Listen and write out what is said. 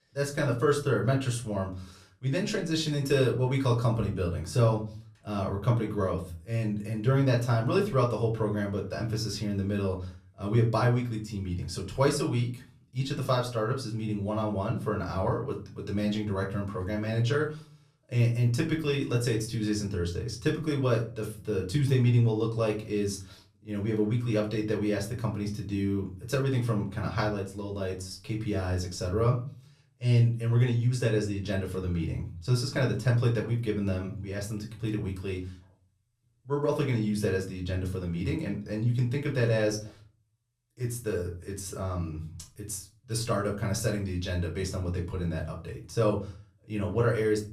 that's kind of the first third mentor swarm we then transition into what we call company building so uh, or company growth. and and during that time, really throughout the whole program, but the emphasis here in the middle, uh, we have bi-weekly team meetings. So twice a week, each of the five startups is meeting one on one for an hour with with the managing director and program manager. And, and typically, let's say it's Tuesdays and Thursdays. Typically what the the Tuesday meeting will look like is, you know we have a weekly update that we ask the companies to do. It's everything from kind of highlights, lowlights, KPIs, et cetera. And, and we're going to use that as the agenda for the meeting so this is kind of the template that we've given them we asked them to complete it weekly we're roughly going to use that as the agenda for the meeting and and you can think of that as it's the it's um it's the startup kind of setting the agenda based on what they put in that update so you know what are areas that